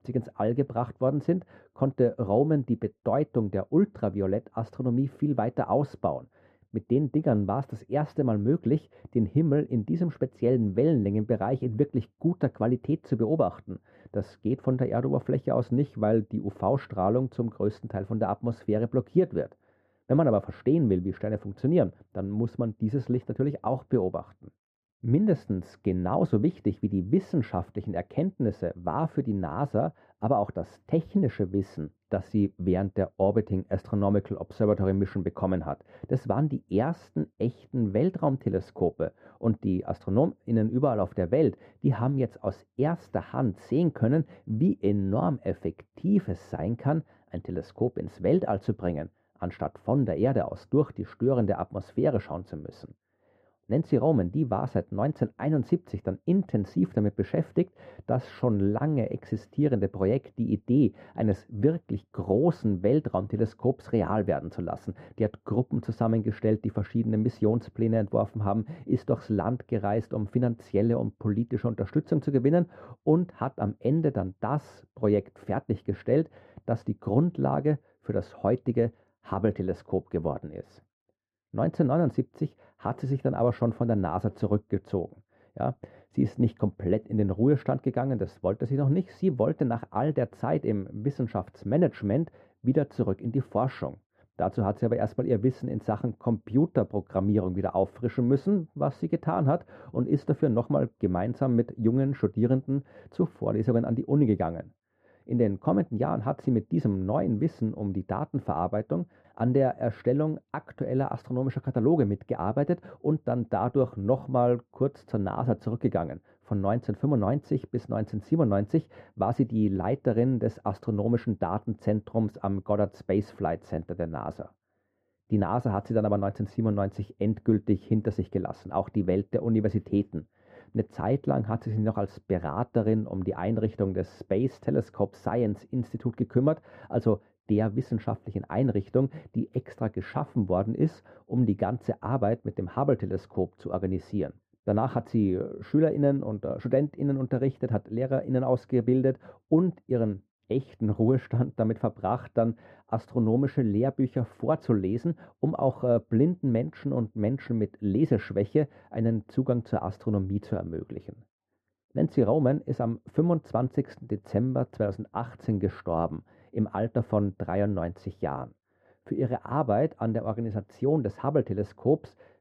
ins all gebracht worden sind konnte Roman die bedeutung der ultraviolett astronomie viel weiter ausbauen mit den Dingern war es das erste Mal möglich, den Himmel in diesem speziellen Wellenlängenbereich in wirklich guter Qualität zu beobachten. Das geht von der Erdoberfläche aus nicht, weil die UV-Strahlung zum größten Teil von der Atmosphäre blockiert wird. Wenn man aber verstehen will, wie Steine funktionieren, dann muss man dieses Licht natürlich auch beobachten. Mindestens genauso wichtig wie die wissenschaftlichen Erkenntnisse war für die NASA aber auch das technische Wissen, das sie während der Orbiting Astronomical Observatory Mission bekommen hat. Das waren die ersten echten Weltraumteleskope und die Astronominnen überall auf der Welt, die haben jetzt aus erster Hand sehen können, wie enorm effektiv es sein kann, ein Teleskop ins Weltall zu bringen, anstatt von der Erde aus durch die störende Atmosphäre schauen zu müssen. Nancy Roman, die war seit 1971 dann intensiv damit beschäftigt, das schon lange existierende Projekt, die Idee eines wirklich großen Weltraumteleskops real werden zu lassen. Die hat Gruppen zusammengestellt, die verschiedene Missionspläne entworfen haben, ist durchs Land gereist, um finanzielle und politische Unterstützung zu gewinnen und hat am Ende dann das Projekt fertiggestellt, das die Grundlage für das heutige Hubble-Teleskop geworden ist. 1979 hat sie sich dann aber schon von der NASA zurückgezogen. Ja, sie ist nicht komplett in den Ruhestand gegangen, das wollte sie noch nicht. Sie wollte nach all der Zeit im Wissenschaftsmanagement wieder zurück in die Forschung. Dazu hat sie aber erstmal ihr Wissen in Sachen Computerprogrammierung wieder auffrischen müssen, was sie getan hat, und ist dafür nochmal gemeinsam mit jungen Studierenden zu Vorlesungen an die Uni gegangen. In den kommenden Jahren hat sie mit diesem neuen Wissen um die Datenverarbeitung an der Erstellung aktueller astronomischer Kataloge mitgearbeitet und dann dadurch nochmal kurz zur NASA zurückgegangen. Von 1995 bis 1997 war sie die Leiterin des Astronomischen Datenzentrums am Goddard Space Flight Center der NASA. Die NASA hat sie dann aber 1997 endgültig hinter sich gelassen, auch die Welt der Universitäten. Eine Zeit lang hat sie sich noch als Beraterin um die Einrichtung des Space Telescope Science Institute gekümmert, also der wissenschaftlichen Einrichtung, die extra geschaffen worden ist, um die ganze Arbeit mit dem Hubble Teleskop zu organisieren. Danach hat sie SchülerInnen und StudentInnen unterrichtet, hat LehrerInnen ausgebildet und ihren echten Ruhestand damit verbracht, dann astronomische Lehrbücher vorzulesen, um auch äh, blinden Menschen und Menschen mit Leseschwäche einen Zugang zur Astronomie zu ermöglichen. Nancy Roman ist am 25. Dezember 2018 gestorben, im Alter von 93 Jahren. Für ihre Arbeit an der Organisation des Hubble-Teleskops